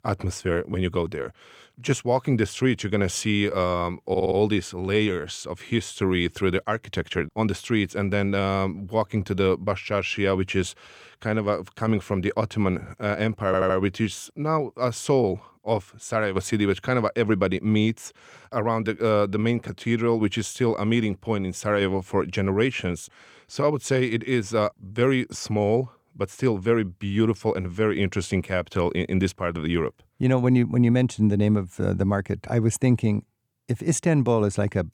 atmosphere when you go there just walking the streets you're going to see um, all these layers of history through the architecture on the streets and then um, walking to the baschachia which is kind of coming from the ottoman uh, empire which is now a soul of Sarajevo city, which kind of everybody meets around the, uh, the main cathedral, which is still a meeting point in Sarajevo for generations. So I would say it is a uh, very small, but still very beautiful and very interesting capital in, in this part of Europe. You know, when you, when you mentioned the name of uh, the market, I was thinking if Istanbul is like a,